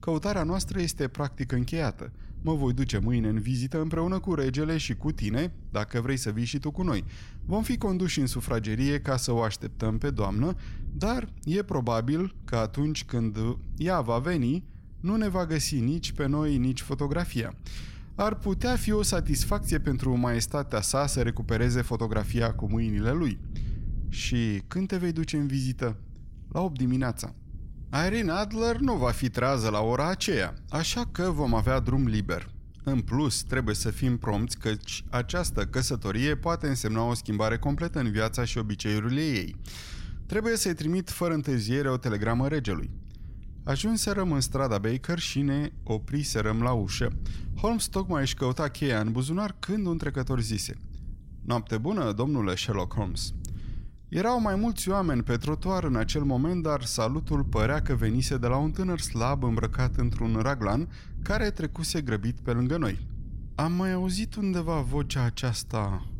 Căutarea noastră este practic încheiată. Mă voi duce mâine în vizită împreună cu regele și cu tine, dacă vrei să vii și tu cu noi. Vom fi conduși în sufragerie ca să o așteptăm pe doamnă, dar e probabil că atunci când ea va veni, nu ne va găsi nici pe noi, nici fotografia. Ar putea fi o satisfacție pentru maestatea sa să recupereze fotografia cu mâinile lui. Și când te vei duce în vizită? La 8 dimineața. Irene Adler nu va fi trează la ora aceea, așa că vom avea drum liber. În plus, trebuie să fim prompți că această căsătorie poate însemna o schimbare completă în viața și obiceiurile ei. Trebuie să-i trimit fără întârziere o telegramă regelui. Ajung să în strada Baker și ne opriserăm la ușă, Holmes tocmai își căuta cheia în buzunar când un trecător zise: Noapte bună, domnule Sherlock Holmes. Erau mai mulți oameni pe trotuar în acel moment, dar salutul părea că venise de la un tânăr slab îmbrăcat într-un raglan care trecuse grăbit pe lângă noi. Am mai auzit undeva vocea aceasta,